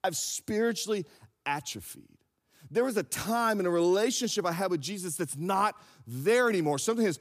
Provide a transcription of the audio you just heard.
i've spiritually atrophied there was a time in a relationship i had with jesus that's not there anymore something has